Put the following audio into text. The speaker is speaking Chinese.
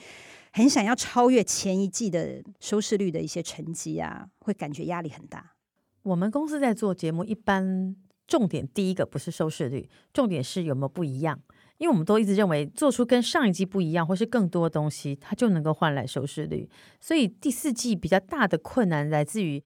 很想要超越前一季的收视率的一些成绩啊，会感觉压力很大？我们公司在做节目，一般重点第一个不是收视率，重点是有没有不一样。因为我们都一直认为，做出跟上一季不一样，或是更多东西，它就能够换来收视率。所以第四季比较大的困难来自于，